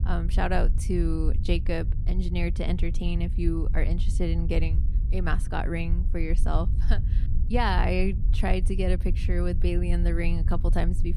Um, shout out to Jacob, engineered to entertain, if you are interested in getting a mascot ring for yourself. yeah, I tried to get a picture with Bailey and the ring a couple times